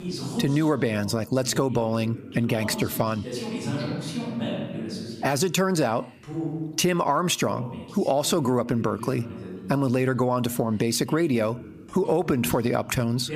to newer bands like Let's Go Bowling and Gangster Fun. As it turns out, Tim Armstrong, who also grew up in Berkeley and would later go on to form Basic Radio, who opened for the Uptones.